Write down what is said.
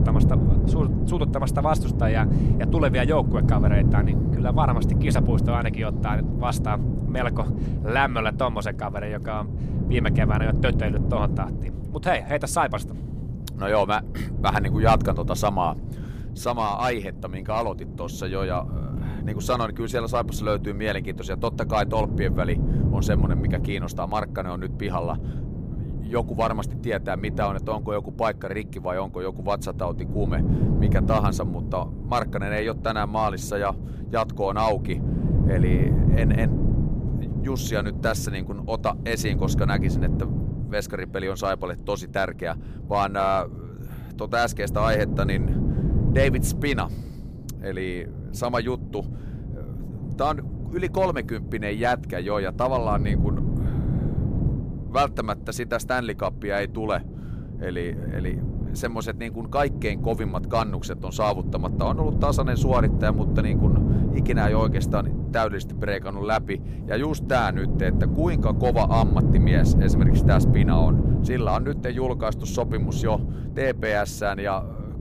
su, su, suututtamasta vastustajia ja, ja tulevia joukkuekavereita, niin kyllä varmasti kisapuisto ainakin ottaa vastaan melko lämmöllä tuommoisen kaverin, joka on viime keväänä jo töteynyt tuohon tahtiin. Mutta hei, heitä Saipasta. No joo, mä vähän niin kuin jatkan tuota samaa, samaa aihetta, minkä aloitit tuossa jo, ja äh, niin kuin sanoin, niin kyllä siellä Saipassa löytyy mielenkiintoisia, totta kai tolppien väli on semmoinen, mikä kiinnostaa. Markkane on nyt pihalla joku varmasti tietää, mitä on, että onko joku paikka rikki vai onko joku vatsatauti kuume, mikä tahansa, mutta Markkanen ei ole tänään maalissa ja jatko on auki, eli en, en Jussia nyt tässä niin kuin ota esiin, koska näkisin, että Veskaripeli on Saipalle tosi tärkeä, vaan äh, tuota äskeistä aihetta, niin David Spina, eli sama juttu, tämä on yli kolmekymppinen jätkä jo, ja tavallaan niin kuin, Välttämättä sitä stanley Cupia ei tule. Eli, eli semmoiset niin kuin kaikkein kovimmat kannukset on saavuttamatta. On ollut tasainen suorittaja, mutta niin kuin ikinä ei oikeastaan täydellisesti breikannut läpi. Ja just tämä nyt, että kuinka kova ammattimies esimerkiksi tämä Spina on. Sillä on nyt julkaistu sopimus jo TPS:ään ja